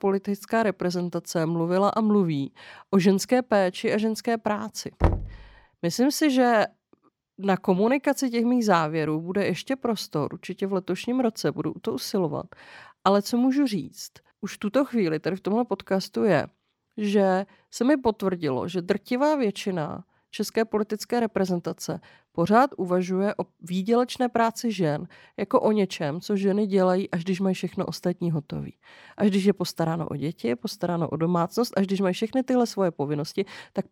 reprezentace mluvila a mluví o ženské péči a ženské práci. Myslím si, že na komunikaci těch mých závěrů bude ještě prostor určitě v letošním roce budu to usilovat. Ale co můžu říct, už tuto chvíli, tedy v tomto podcastu, je, že se mi potvrdilo, že drtivá většina. České politické reprezentace pořád uvažuje o výdělečné práci žen jako o něčem, co ženy dělají, až když mají všechno ostatní hotové. Až když je postaráno o děti, postaráno o domácnost, až když mají všechny tyhle svoje povinnosti, tak